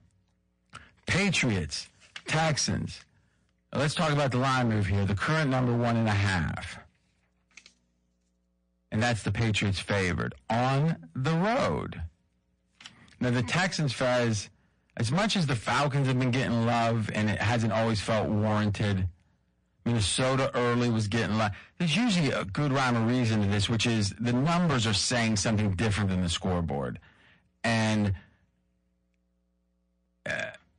Patriots, Texans. Now let's talk about the line move here. The current number one and a half. And that's the Patriots favorite. On the road. Now the Texans faz. As much as the Falcons have been getting love and it hasn't always felt warranted, Minnesota early was getting love. There's usually a good rhyme or reason to this, which is the numbers are saying something different than the scoreboard. And uh,